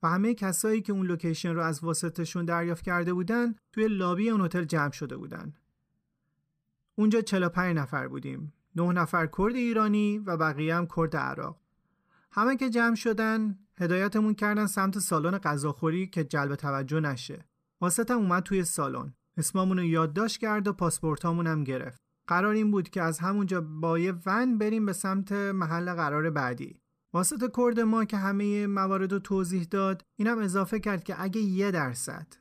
و همه کسایی که اون لوکیشن رو از واسطشون دریافت کرده بودن توی لابی اون هتل جمع شده بودن. اونجا 45 نفر بودیم. نه نفر کرد ایرانی و بقیه هم کرد عراق. همه که جمع شدن هدایتمون کردن سمت سالن غذاخوری که جلب توجه نشه. واسط اومد توی سالن. اسممونو رو یادداشت کرد و پاسپورتامون هم گرفت. قرار این بود که از همونجا با یه ون بریم به سمت محل قرار بعدی. واسط کرد ما که همه موارد توضیح داد، اینم اضافه کرد که اگه یه درصد،